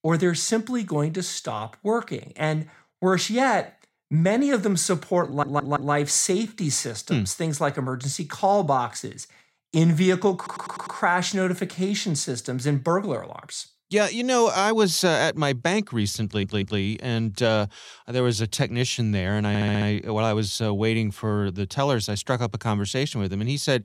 or they're simply going to stop working and worse yet many of them support life safety systems hmm. things like emergency call boxes in vehicle crash notification systems and burglar alarms yeah you know i was uh, at my bank recently and uh, there was a technician there and i while i was uh, waiting for the tellers i struck up a conversation with him and he said